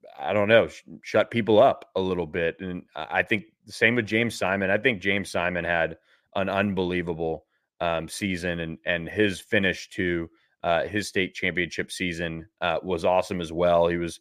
I don't know, sh- shut people up a little bit. And I think the same with James Simon. I think James Simon had an unbelievable um, season and and his finish to uh, his state championship season uh, was awesome as well. He was